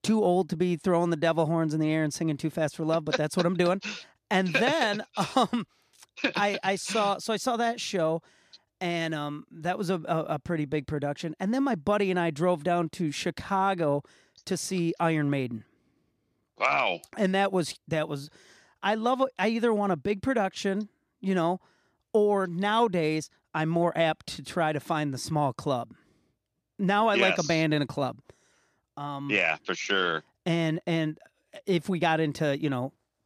too old to be throwing the devil horns in the air and singing Too Fast for Love, but that's what I'm doing. And then um I I saw so I saw that show and um that was a, a, a pretty big production and then my buddy and I drove down to Chicago to see Iron Maiden. Wow. And that was that was I love I either want a big production, you know, or nowadays I'm more apt to try to find the small club. Now I yes. like a band in a club. Um Yeah, for sure. And and if we got into, you know,